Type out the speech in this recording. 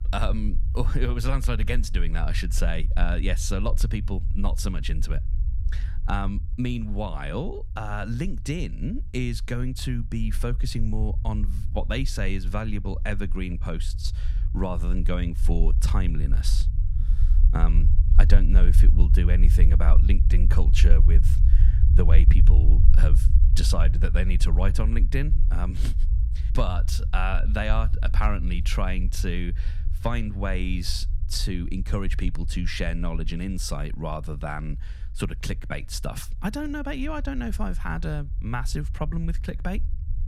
Um, or it was a landslide against doing that. I should say uh, yes. So lots of people not so much into it. Um, meanwhile, uh, LinkedIn is going to be focusing more on what they say is valuable evergreen posts rather than going for timeliness. Um, I don't know if it will do anything about LinkedIn culture with. The way people have decided that they need to write on LinkedIn. Um, but uh, they are apparently trying to find ways to encourage people to share knowledge and insight rather than sort of clickbait stuff. I don't know about you. I don't know if I've had a massive problem with clickbait,